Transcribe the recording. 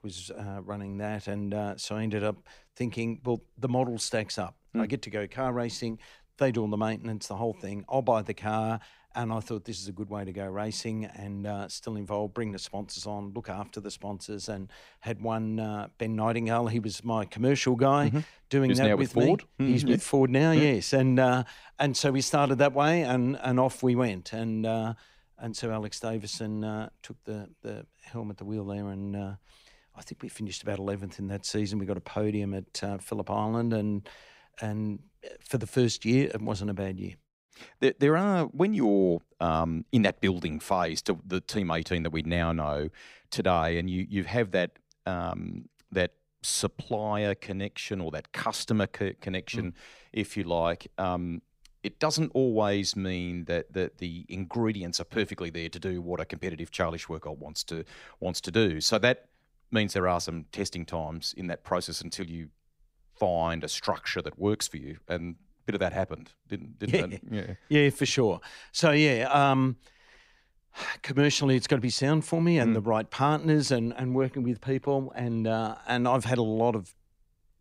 was uh, running that. And uh, so I ended up thinking, well, the model stacks up. Mm. I get to go car racing, they do all the maintenance, the whole thing, I'll buy the car and i thought this is a good way to go racing and uh, still involved, bring the sponsors on, look after the sponsors, and had one, uh, ben nightingale, he was my commercial guy, mm-hmm. doing that now with ford. Me. Mm-hmm. he's with ford now, mm-hmm. yes. and uh, and so we started that way and and off we went. and uh, and so alex davison uh, took the, the helm at the wheel there. and uh, i think we finished about 11th in that season. we got a podium at uh, phillip island. and and for the first year, it wasn't a bad year there are when you're um, in that building phase to the team 18 that we now know today and you, you have that um, that supplier connection or that customer co- connection mm. if you like um, it doesn't always mean that, that the ingredients are perfectly there to do what a competitive childish worker wants to wants to do so that means there are some testing times in that process until you find a structure that works for you and Bit of that happened, didn't it? Yeah. yeah, yeah, for sure. So yeah, um, commercially, it's got to be sound for me and mm. the right partners and and working with people and uh, and I've had a lot of.